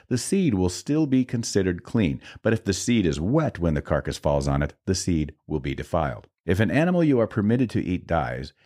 the seed will still be considered clean, but if the seed is wet when the carcass falls on it, the seed will be defiled. If an animal you are permitted to eat dies,